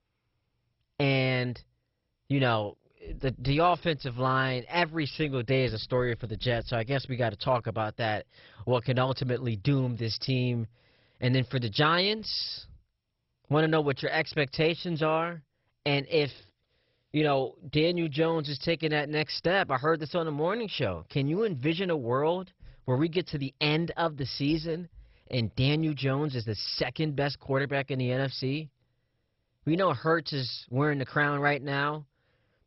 And, you know, the, the offensive line every single day is a story for the Jets. So I guess we got to talk about that, what can ultimately doom this team. And then for the Giants, want to know what your expectations are. And if, you know, Daniel Jones is taking that next step, I heard this on the morning show. Can you envision a world where we get to the end of the season and Daniel Jones is the second best quarterback in the NFC? We know Hurts is wearing the crown right now.